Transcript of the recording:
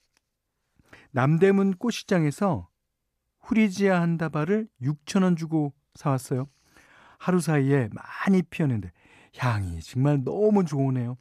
남대문 꽃시장에서 후리지아 한 다발을 6천 원 주고 사 왔어요. 하루 사이에 많이 피었는데 향이 정말 너무 좋은네요